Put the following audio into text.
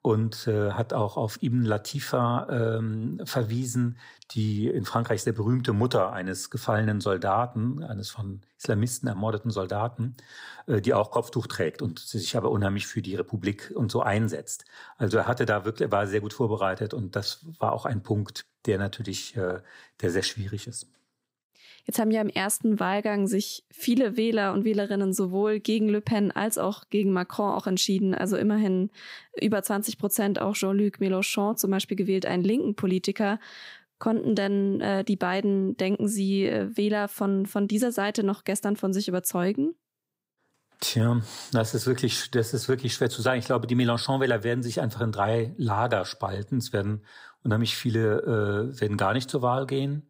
Und äh, hat auch auf Ibn Latifa ähm, verwiesen die in Frankreich sehr berühmte Mutter eines gefallenen Soldaten, eines von Islamisten ermordeten Soldaten, äh, die auch Kopftuch trägt und sie sich aber unheimlich für die Republik und so einsetzt. Also er hatte da wirklich war sehr gut vorbereitet und das war auch ein Punkt, der natürlich äh, der sehr schwierig ist. Jetzt haben ja im ersten Wahlgang sich viele Wähler und Wählerinnen sowohl gegen Le Pen als auch gegen Macron auch entschieden. Also immerhin über 20 Prozent, auch Jean-Luc Mélenchon zum Beispiel gewählt, einen linken Politiker. Konnten denn äh, die beiden, denken Sie, Wähler von, von dieser Seite noch gestern von sich überzeugen? Tja, das ist, wirklich, das ist wirklich schwer zu sagen. Ich glaube, die Mélenchon-Wähler werden sich einfach in drei Lager spalten. Es werden unheimlich viele, äh, werden gar nicht zur Wahl gehen.